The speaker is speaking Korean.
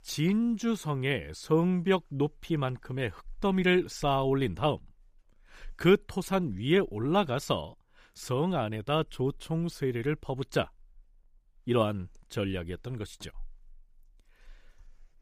진주성의 성벽 높이만큼의 흙더미를 쌓아 올린 다음 그 토산 위에 올라가서 성 안에다 조총 세례를 퍼붓자 이러한 전략이었던 것이죠.